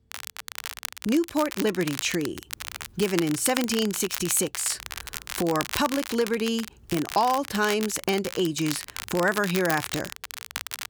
Newport Liberty Tree, given in 1766 for public liberty in all times and ages forever hereafter.